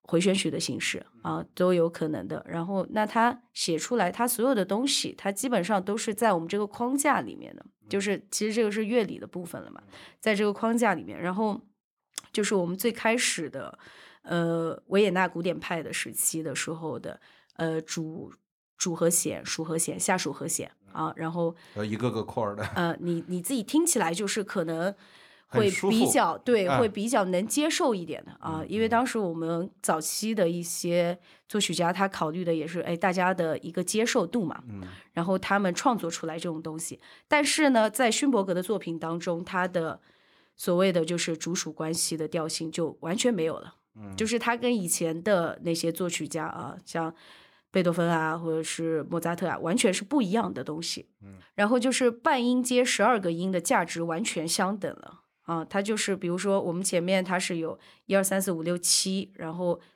回旋曲的形式啊，都有可能的。然后，那他写出来，他所有的东西，他基本上都是在我们这个框架里面的。就是，其实这个是乐理的部分了嘛，在这个框架里面。然后，就是我们最开始的，呃，维也纳古典派的时期的时候的，呃，主主和弦、属和弦、下属和弦啊。然后，要一个个块儿的。呃，你你自己听起来就是可能。会比较对、啊，会比较能接受一点的啊、嗯，因为当时我们早期的一些作曲家，他考虑的也是哎大家的一个接受度嘛、嗯。然后他们创作出来这种东西，但是呢，在勋伯格的作品当中，他的所谓的就是主属关系的调性就完全没有了。嗯、就是他跟以前的那些作曲家啊，像贝多芬啊，或者是莫扎特啊，完全是不一样的东西。嗯、然后就是半音阶十二个音的价值完全相等了。啊，他就是，比如说我们前面他是有一二三四五六七，然后